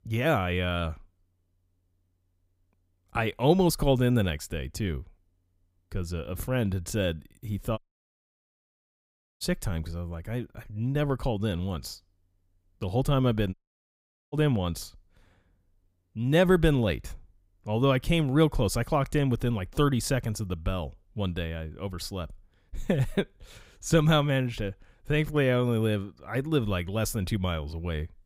yeah i uh I almost called in the next day too because a, a friend had said he thought sick time. Because I was like, I, I've never called in once. The whole time I've been there, called in once, never been late. Although I came real close. I clocked in within like 30 seconds of the bell one day. I overslept. Somehow managed to. Thankfully, I only live, I live like less than two miles away